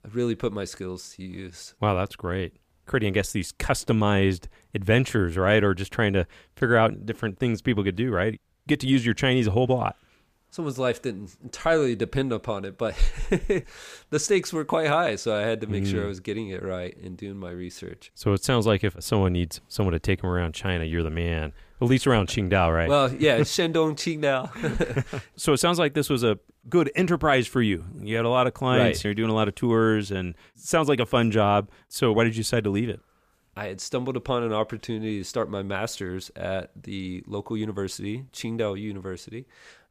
I really put my skills to use. Wow, that's great. Creating, I guess, these customized adventures, right? Or just trying to figure out different things people could do, right? Get to use your Chinese a whole lot. Someone's life didn't entirely depend upon it, but the stakes were quite high. So I had to make mm-hmm. sure I was getting it right and doing my research. So it sounds like if someone needs someone to take them around China, you're the man, at least around Qingdao, right? Well, yeah, Shandong, Qingdao. so it sounds like this was a good enterprise for you. You had a lot of clients, right. and you're doing a lot of tours, and it sounds like a fun job. So why did you decide to leave it? I had stumbled upon an opportunity to start my master's at the local university, Qingdao University.